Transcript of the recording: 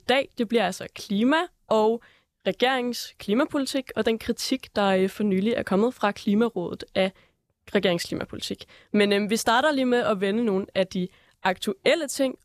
dag, det bliver altså klima og regeringsklimapolitik klimapolitik, og den kritik, der øh, for nylig er kommet fra Klimarådet af regeringsklimapolitik. klimapolitik. Men øh, vi starter lige med at vende nogle af de aktuelle ting,